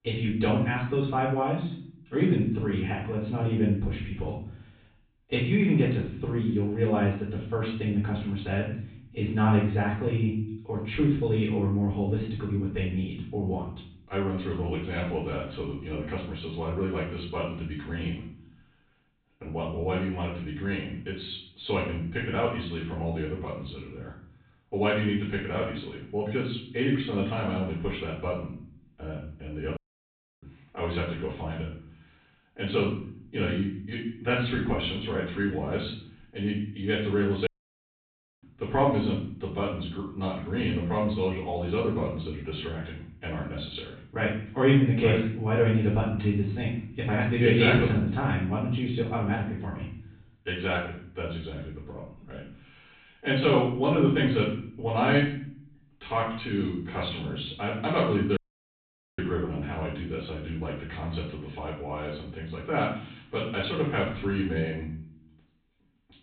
if you don't ask those five whys or even three, heck, let's not even push people. if you even get to three, you'll realize that the first thing the customer said is not exactly or truthfully or more holistically what they need or want. i run through a little example of that. so, that, you know, the customer says, well, i really like this button to be green. and, what? well, why do you want it to be green? it's so i can pick it out easily from all the other buttons that are there. well, why do you need to pick it out easily? well, because 80% of the time i only push that button and the other i always have to go find it. And so, you know, you, you that's three questions, right? Three whys. And you you get the realization the problem isn't the buttons gr- not green, the problem is there's all these other buttons that are distracting and aren't necessary. Right. Or even the case, right. why do I need a button to do this thing? If I have to do exactly. it eight percent of the time, why don't you just do it automatically for me? Exactly. That's exactly the problem, right? And so one of the things that when I Talk to customers. I'm, I'm not really very driven on how I do this. I do like the concept of the five whys and things like that. But I sort of have three main